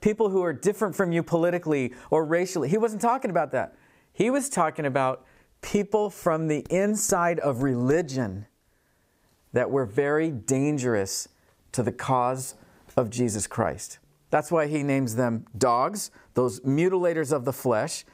people who are different from you politically or racially. He wasn't talking about that. He was talking about people from the inside of religion that were very dangerous to the cause of Jesus Christ. That's why he names them dogs, those mutilators of the flesh,